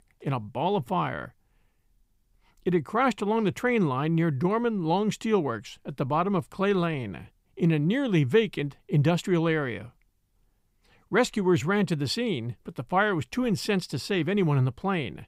in a ball of fire. It had crashed along the train line near Dorman Long Steelworks at the bottom of Clay Lane, in a nearly vacant industrial area. Rescuers ran to the scene, but the fire was too incensed to save anyone in the plane.